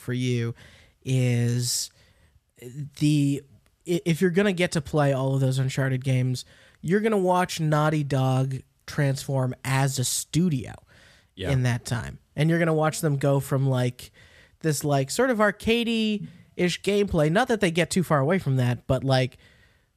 for you is... The if you're gonna get to play all of those Uncharted games, you're gonna watch Naughty Dog transform as a studio. Yeah. In that time, and you're gonna watch them go from like this, like sort of arcade-ish gameplay. Not that they get too far away from that, but like